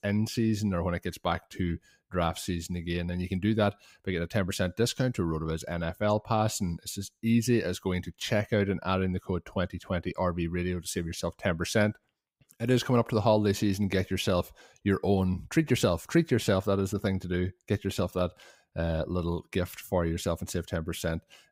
in season or when it gets back to draft season again. And you can do that by getting a 10% discount to Rotoviz NFL Pass. And it's as easy as going to check out and adding the code 2020RB Radio to save yourself 10%. It is coming up to the holiday season. Get yourself your own treat yourself. Treat yourself. That is the thing to do. Get yourself that uh, little gift for yourself and save 10%. Uh,